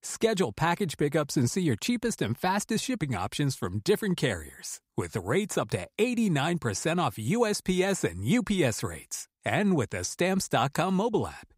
Schedule package pickups and see your cheapest and fastest shipping options from different carriers. With rates up to 89% off USPS and UPS rates. And with the Stamps.com mobile app,